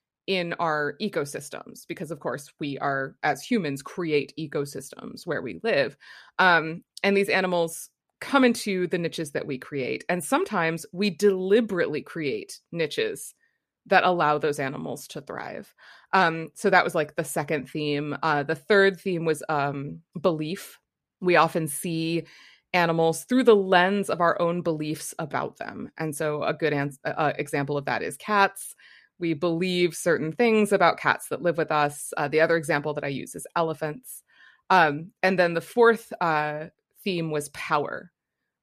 in our ecosystems because, of course, we are, as humans, create ecosystems where we live. Um, and these animals come into the niches that we create. And sometimes we deliberately create niches that allow those animals to thrive. Um, so that was like the second theme. Uh, the third theme was um, belief. We often see animals through the lens of our own beliefs about them. And so, a good an- a- example of that is cats. We believe certain things about cats that live with us. Uh, the other example that I use is elephants. Um, and then the fourth uh, theme was power.